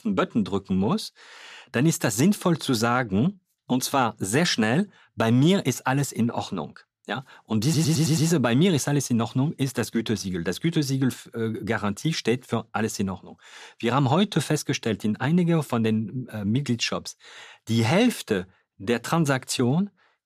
den Button drücken muss, dann ist das sinnvoll zu sagen, und zwar sehr schnell, bei mir ist alles in Ordnung. Ja, und diese bei mir ist alles in Ordnung, ist das Gütesiegel. Das Gütesiegel-Garantie äh, steht für alles in Ordnung. Wir haben heute festgestellt in einigen von den äh, Mitgliedsshops, die Hälfte der Transaktionen,